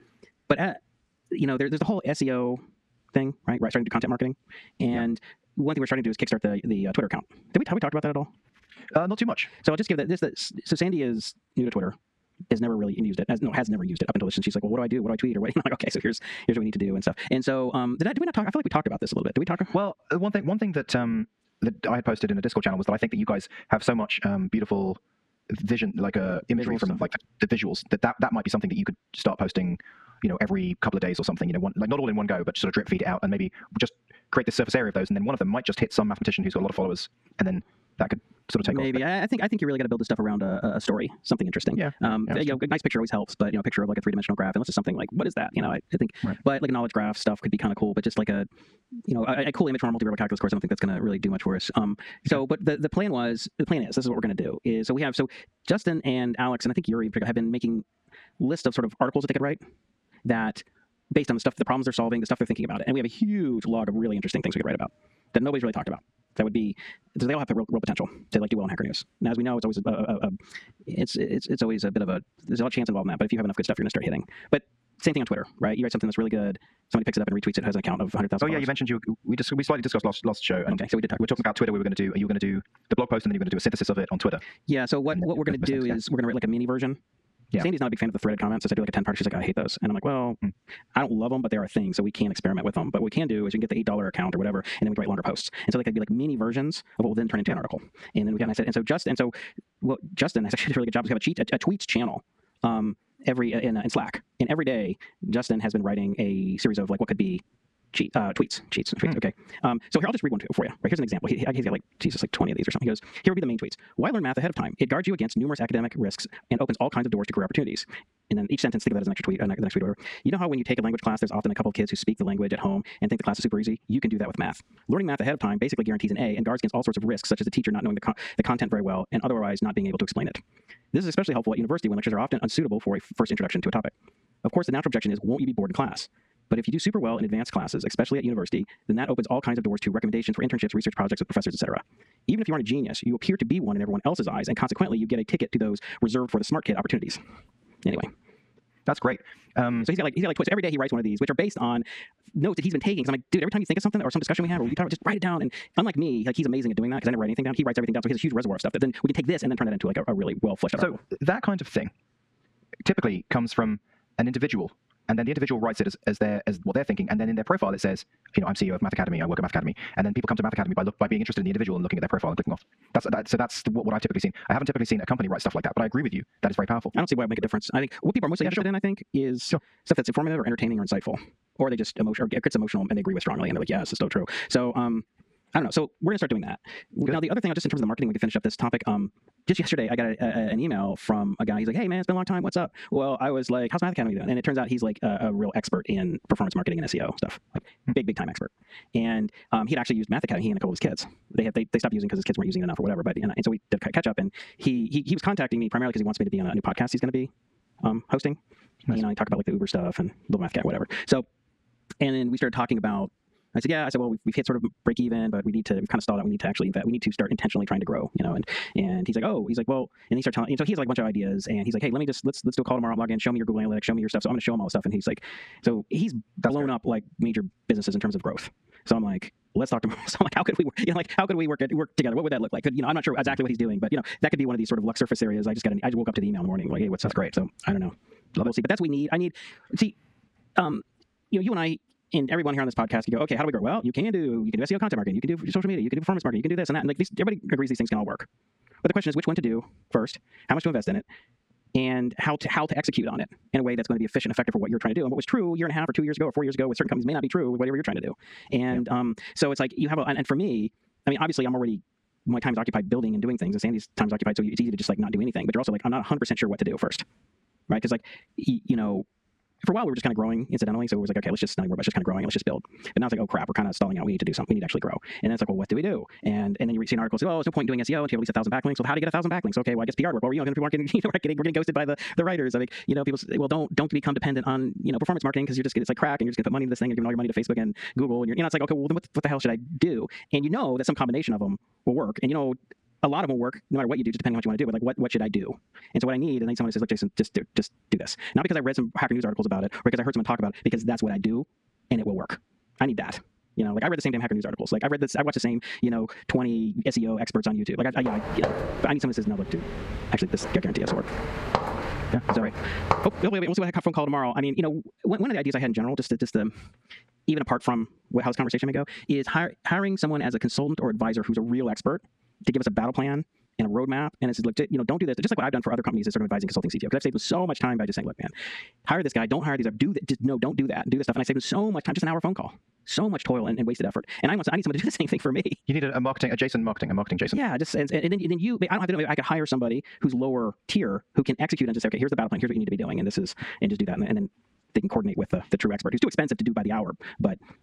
but at, you know, there, there's the whole SEO thing, right? Right, starting to do content marketing, and yeah. one thing we're starting to do is kickstart the the uh, Twitter account. Did we have we talked about that at all? Uh, not too much. So I'll just give that this the, so Sandy is new to Twitter. Has never really used it as no has never used it up until this and she's like well what do I do what do I tweet or what you know like okay so here's here's what we need to do and stuff and so um did i did we not talk I feel like we talked about this a little bit did we talk well one thing one thing that um that I had posted in a Discord channel was that I think that you guys have so much um beautiful vision like a uh, imagery Visual from stuff. like the, the visuals that that that might be something that you could. Start posting, you know, every couple of days or something. You know, one like not all in one go, but sort of drip feed it out, and maybe just create this surface area of those, and then one of them might just hit some mathematician who's got a lot of followers, and then that could sort of take maybe. off. Maybe but- I, I think I think you really got to build this stuff around a, a, a story. Something interesting, yeah. Um, yeah, uh, you true. know, a nice picture always helps, but you know, a picture of like a three dimensional graph, unless it's something like, what is that? You know, I, I think, right. But like a knowledge graph stuff could be kind of cool, but just like a, you know, a, a cool image from our multivariable calculus course. I don't think that's going to really do much for us. Um, so, yeah. but the the plan was, the plan is, this is what we're going to do. Is so we have so Justin and Alex and I think Yuri in particular have been making. List of sort of articles that they could write, that based on the stuff, the problems they're solving, the stuff they're thinking about it, and we have a huge log of really interesting things we could write about that nobody's really talked about. That would be, they all have the real, real potential to like do well on Hacker News. Now, as we know, it's always a, a, a, a, it's, it's, it's always a bit of a there's a lot of chance involved in that, but if you have enough good stuff, you're gonna start hitting, but same thing on twitter right you write something that's really good somebody picks it up and retweets it has an account of 100000 oh followers. yeah you mentioned you we just we slightly discussed last last show and okay so we did talk we about we're this. talking about twitter we were going to do you were going to do the blog post and then you're going to do a synthesis of it on twitter yeah so what then, what we're going to do things, is yeah. we're going to write like a mini version Yeah. sandy's not a big fan of the threaded comments so i said do like a 10 part she's like i hate those and i'm like well mm. I don't love them, but they are a thing, so we can experiment with them. But what we can do is, we can get the eight dollar account or whatever, and then we can write longer posts, and so they could be like mini versions of what will then turn into yeah. an article. And then we yeah. can. I said, and so just and so, well, Justin has actually did a really good job is we have a cheat a, a tweets channel, um, every uh, in uh, in Slack, and every day, Justin has been writing a series of like what could be cheat uh, tweets cheats tweets mm. okay um, so here i'll just read one to, for you right here's an example he, he, he's got like jesus like 20 of these or something he goes here would be the main tweets why learn math ahead of time it guards you against numerous academic risks and opens all kinds of doors to career opportunities and then each sentence think of that as an extra tweet uh, ne- the next tweet order you know how when you take a language class there's often a couple of kids who speak the language at home and think the class is super easy you can do that with math Learning math ahead of time basically guarantees an A and guards against all sorts of risks, such as the teacher not knowing the, con- the content very well and otherwise not being able to explain it. This is especially helpful at university when lectures are often unsuitable for a f- first introduction to a topic. Of course, the natural objection is won't you be bored in class? But if you do super well in advanced classes, especially at university, then that opens all kinds of doors to recommendations for internships, research projects with professors, etc. Even if you aren't a genius, you appear to be one in everyone else's eyes, and consequently you get a ticket to those reserved for the smart kid opportunities. Anyway. That's great. Um So he's got like he's got like twice. So every day he writes one of these, which are based on notes that he's been taking. Cause I'm like, dude, every time you think of something or some discussion we have, or you talk about just write it down and Unlike me, like he's amazing at doing that because I never write anything down. He writes everything down, so he has a huge reservoir of stuff that then we can take this and then turn that into like a, a really well fleshed out article. So that kind of thing typically comes from an individual, and then the individual writes it as as their as what they're thinking, and then in their profile it says, you know, I'm CEO of Math Academy. I work at Math Academy, and then people come to Math Academy by look by being interested in the individual and looking at their profile and clicking off. That's that, so. That's the, what, what I've typically seen. I haven't typically seen a company write stuff like that, but I agree with you. That is very powerful. I don't see why it would make a difference. I think what people are mostly yeah, interested sure. in, I think, is sure. stuff that's informative or entertaining or insightful, or they just emotion or gets emotional and they agree with strongly and they're like, "Yes, it's so true." So, um, I don't know. So we're gonna start doing that. Good. Now, the other thing, just in terms of the marketing, we could finish up this topic. Um, just yesterday, I got a, a, a, an email from a guy. He's like, "Hey, man, it's been a long time. What's up?" Well, I was like, "How's Math Academy doing?" And it turns out he's like a, a real expert in performance marketing and SEO stuff, like hmm. big, big time expert. And um, he had actually used Math Academy. He and a couple of his kids, they have they they stopped using because his kids weren't using it enough or whatever. But and I, and so we did catch up and. He he he was contacting me primarily because he wants me to be on a, a new podcast he's going to be um hosting. Nice. And, you know, I talk about like the Uber stuff and Little Math Cat, whatever. So, and then we started talking about. I said, "Yeah." I said, "Well, we've we've hit sort of break even, but we need to. We've kind of stalled out. We need to actually invest. We need to start intentionally trying to grow." You know, and and he's like, "Oh," he's like, "Well." And he started telling, and so he has like a bunch of ideas. And he's like, "Hey, let me just let's let's do a call tomorrow. Log in, show me your Google Analytics, show me your stuff." So I'm going to show him all the stuff. And he's like, "So he's That's blown good. up like major businesses in terms of growth." So I'm like let's talk tomorrow so I'm like how could we work, you know like how could we work at work together what would that look like could you know i'm not sure exactly mm. what he's doing but you know that could be one of these sort of luck surface areas i just got an i just woke up to the email in the morning like hey what's that's up? great so i don't know love we'll it we'll see but that's what we need i need see um you know you and i and everyone here on this podcast you go, okay, how do we grow? Well, you can do you can do SEO content marketing, you can do social media, you can do performance marketing, you can do this and that. And like these everybody agrees these things can all work. But the question is which one to do first, how much to invest in it, and how to how to execute on it in a way that's going to be efficient and effective for what you're trying to do. And what was true a year and a half or two years ago or four years ago with certain companies may not be true with whatever you're trying to do. And yeah. um, so it's like you have a and, and for me, I mean, obviously, I'm already my time is occupied building and doing things, and Sandy's time is occupied, so you, it's easy to just like not do anything. But you're also like, I'm not hundred percent sure what to do first, right? Because like, you, you know, for a while we were just kind of growing incidentally, so it was like, okay, let's just not even worry about just kind of growing and let's just build. But now it's like, oh crap, we're kind of stalling out. We need to do something. We need to actually grow. And then it's like, well, what do we do? And and then you see an article and say, well, there's no point in doing SEO until you have at least a thousand backlinks. Well, how do you get a thousand backlinks? Okay, well, I guess PR work. Well, you know, people aren't getting, you know, we're not getting we're getting ghosted by the the writers. I mean, you know, people. Well, don't don't become dependent on you know performance marketing because you're just it's like crack and you're just going to put money into this thing and you're giving all your money to Facebook and Google and you you know it's like okay, well then what the, what the hell should I do? do and you know that some combination of them will work and you know a lot of them will work no matter what you do just depending how much you want to do but like what what should I do? And so what I need is I need someone who says look Jason just do just do this. Not because I read some hacker news articles about it or because I heard someone talk about it, because that's what I do and it will work. I need that. You know, like I read the same damn hacker news articles. Like I've read this I've watched the same, you know Twenty SEO experts on YouTube, like I've, I, yeah, I, you know, but I need someone that says no, like, dude. Actually, this guarantee it'll work. Yeah, that's so great. Hope, hopefully, be, we'll see what I have phone call tomorrow. I mean, you know, one, one of the ideas I had in general, just to just the even apart from what how this conversation may go, is hire hiring someone as a consultant or advisor who's a real expert to give us a battle plan. And a roadmap, and it says, "Look, you know, don't do this." Just like what I've done for other companies is sort of advising, consulting CTO, because I've saved them so much time by just saying, "Look, man, hire this guy. Don't hire these. Guys. Do that. Just no. Don't do that. Do this stuff." And I saved them so much time—just an hour phone call, so much toil and, and wasted effort. And I want—I some, need someone to do the same thing for me. You need a, a marketing, a Jason marketing, a marketing Jason. Yeah, just and, and then and then you. may I don't have to do it. Maybe I could hire somebody who's lower tier who can execute and just say okay here's the battle plan here's what you need to be doing and this is and just do that and, the, and then they can coordinate with the the true expert who's too expensive to do by the hour but